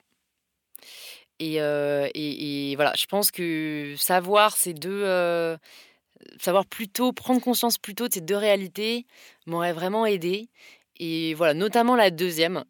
Et, euh, et, et voilà, je pense que savoir ces deux. Euh, savoir plutôt prendre conscience plutôt de ces deux réalités m'aurait vraiment aidé. et voilà notamment la deuxième,